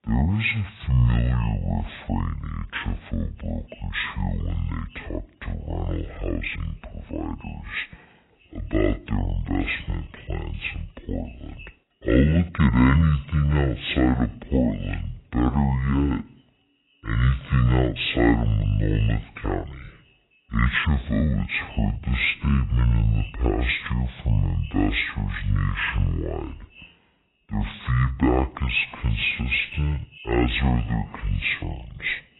There is a familiar refrain HFO brokers hear when they talk to rental housing providers about their investment plans in Portland I'll look at anything outside of Portland. Better yet, anything outside of Monmouth County. HFO has heard this statement in the past year from investors nationwide. Their feedback is consistent as are their concerns.